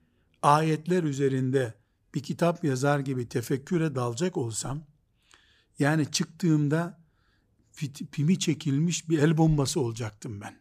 ayetler üzerinde bir kitap yazar gibi tefekküre dalacak olsam, yani çıktığımda fit, pimi çekilmiş bir el bombası olacaktım ben.